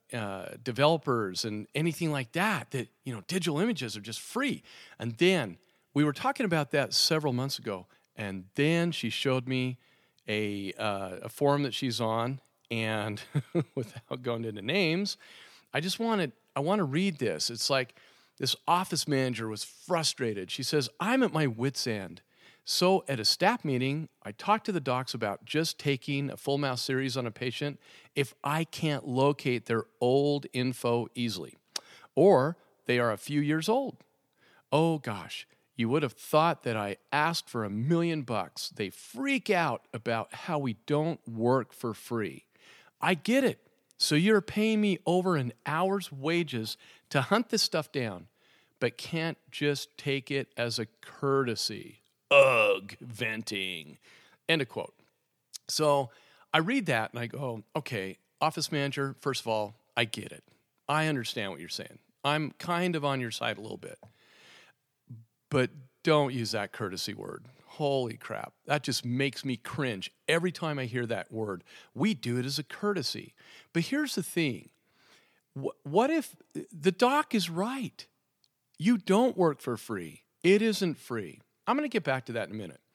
uh, developers and anything like that, that, you know, digital images are just free. And then, we were talking about that several months ago, and then she showed me a, uh, a form that she's on, and without going into names, I just wanted, I want to read this. It's like this office manager was frustrated. She says, I'm at my wit's end. So, at a staff meeting, I talked to the docs about just taking a full mouth series on a patient if I can't locate their old info easily, or they are a few years old. Oh gosh, you would have thought that I asked for a million bucks. They freak out about how we don't work for free. I get it. So, you're paying me over an hour's wages to hunt this stuff down, but can't just take it as a courtesy. Ugh, venting, end of quote. So I read that and I go, okay, office manager, first of all, I get it. I understand what you're saying. I'm kind of on your side a little bit. But don't use that courtesy word. Holy crap. That just makes me cringe every time I hear that word. We do it as a courtesy. But here's the thing what if the doc is right? You don't work for free, it isn't free. I'm gonna get back to that in a minute.